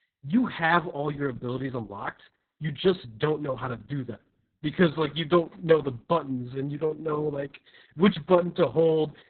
you have all your abilities unlocked you just don't know how to do them because like you don't know the buttons and you don't know like which button to hold